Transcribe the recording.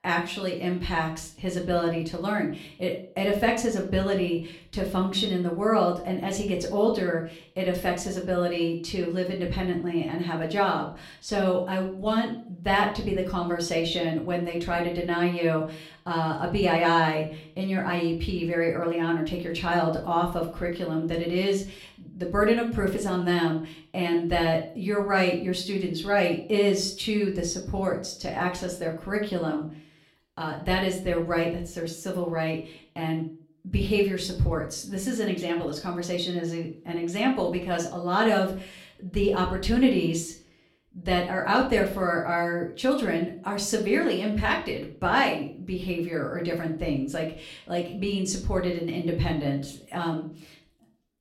actually impacts his ability to learn it it affects his ability to function in the world. And as he gets older, it affects his ability to live independently and have a job. So I want that to be the conversation when they try to deny you uh, a BII in your IEP very early on or take your child off of curriculum, that it is the burden of proof is on them, and that your right, your student's right is to the supports to access their curriculum. Uh, that is their right that's their civil right and behavior supports this is an example this conversation is a, an example because a lot of the opportunities that are out there for our children are severely impacted by behavior or different things like like being supported and independent um,